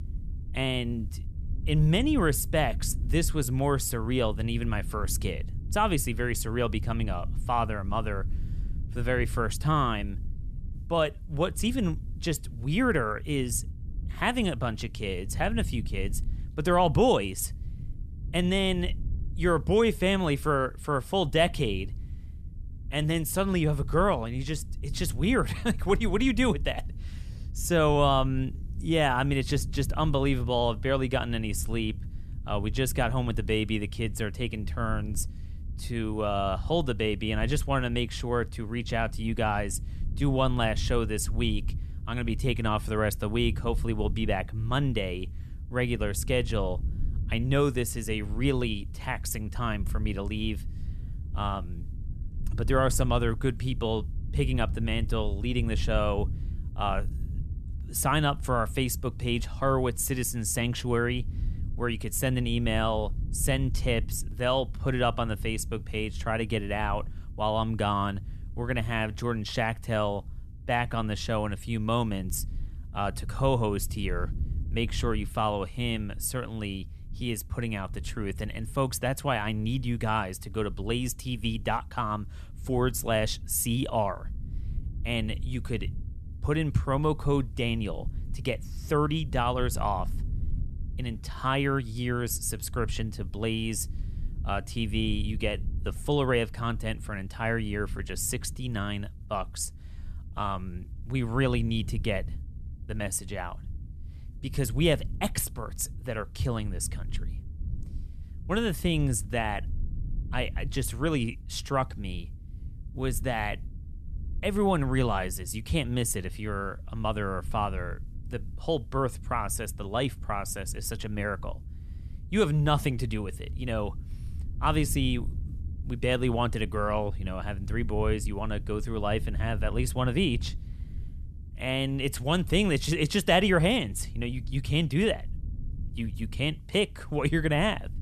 And in many respects, this was more surreal than even my first kid. It's obviously very surreal becoming a father, a mother for the very first time. But what's even just weirder is. Having a bunch of kids, having a few kids, but they're all boys, and then you're a boy family for for a full decade, and then suddenly you have a girl, and you just it's just weird. like, what do you what do you do with that? So, um, yeah, I mean, it's just just unbelievable. I've barely gotten any sleep. Uh, we just got home with the baby. The kids are taking turns to uh, hold the baby, and I just wanted to make sure to reach out to you guys. Do one last show this week. I'm going to be taking off for the rest of the week. Hopefully, we'll be back Monday, regular schedule. I know this is a really taxing time for me to leave, um, but there are some other good people picking up the mantle, leading the show. Uh, sign up for our Facebook page, Horowitz Citizen Sanctuary, where you could send an email, send tips. They'll put it up on the Facebook page, try to get it out while I'm gone. We're going to have Jordan Shaktel back on the show in a few moments uh, to co-host here make sure you follow him certainly he is putting out the truth and and folks that's why I need you guys to go to blazetv.com forward slash cr and you could put in promo code Daniel to get thirty dollars off an entire year's subscription to blaze uh, TV you get the full array of content for an entire year for just 69 bucks. Um, we really need to get the message out because we have experts that are killing this country. One of the things that I, I just really struck me was that everyone realizes you can't miss it if you're a mother or a father. The whole birth process, the life process, is such a miracle. You have nothing to do with it, you know. Obviously. We badly wanted a girl, you know. Having three boys, you want to go through life and have at least one of each. And it's one thing that's just, it's just out of your hands, you know. You you can't do that. You you can't pick what you're gonna have.